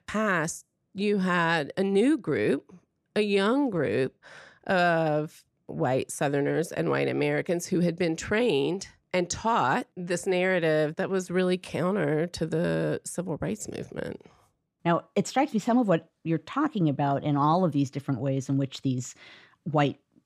passed, you had a new group, a young group of white southerners and white Americans who had been trained and taught this narrative that was really counter to the civil rights movement. Now, it strikes me some of what you're talking about in all of these different ways in which these white